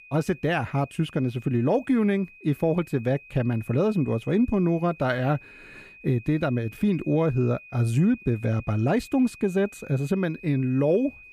også der har tyskerne selvfølgelig lovgivning i forhold til, hvad kan man forlade, som du også var inde på, Nora, der er det, der med et fint ord hedder asylbeværbarleistungsgesetz, altså simpelthen en lov,